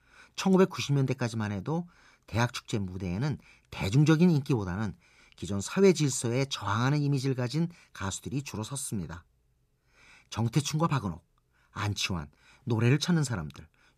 1990년대까지만 해도 대학 축제 무대에는 대중적인 인기보다는 기존 사회 질서에 저항하는 이미지를 가진 가수들이 주로 섰습니다. 정태춘과 박은옥, 안치환, 노래를 찾는 사람들,